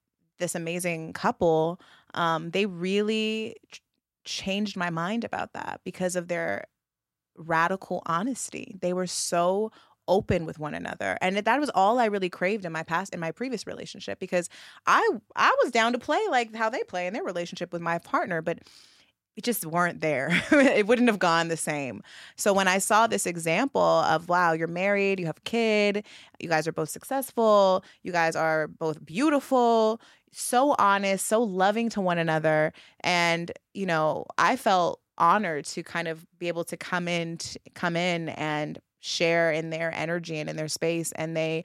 this amazing couple—they um, really ch- changed my mind about that because of their radical honesty. They were so open with one another, and that was all I really craved in my past, in my previous relationship. Because I, I was down to play like how they play in their relationship with my partner, but it just weren't there. it wouldn't have gone the same. So when I saw this example of wow, you're married, you have a kid, you guys are both successful, you guys are both beautiful so honest, so loving to one another and you know I felt honored to kind of be able to come in to come in and share in their energy and in their space and they